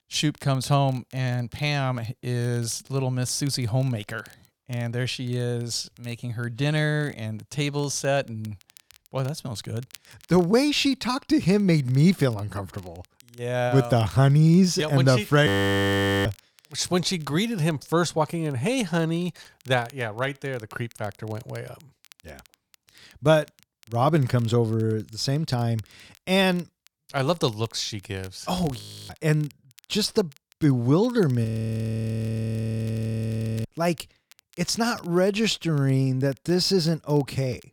Shoop comes home and Pam is little Miss Susie homemaker. And there she is making her dinner and the table's set. And boy, that smells good. The way she talked to him made me feel uncomfortable. Yeah. With the honeys yeah, and the she- Freddy when she greeted him first walking in hey honey that yeah right there the creep factor went way up yeah but robin comes over at the same time and i love the looks she gives oh and just the bewilderment like it's not registering that this isn't okay